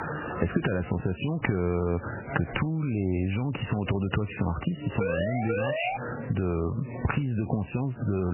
est ce que tu as la sensation que, que tous les gens qui sont autour de toi qui sont artistes ils sont dans la même démarche de prise de conscience de